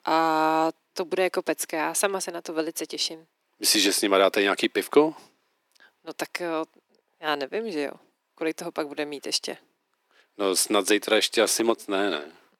a to bude jako pecké. Já sama se na to velice těším. Myslíš, že s nima dáte nějaký pivko? No tak já nevím, že jo. Kolik toho pak bude mít ještě? No, snad zítra ještě asi moc ne, ne.